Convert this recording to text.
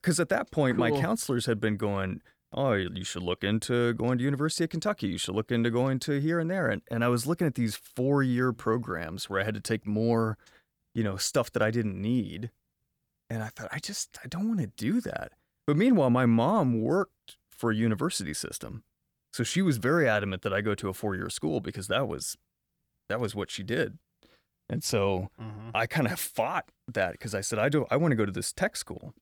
at that point cool. my counselors had been going oh you should look into going to university of kentucky you should look into going to here and there and, and i was looking at these four year programs where i had to take more you know stuff that i didn't need and I thought I just I don't want to do that. But meanwhile, my mom worked for a university system, so she was very adamant that I go to a four-year school because that was that was what she did. And so mm-hmm. I kind of fought that because I said I do I want to go to this tech school.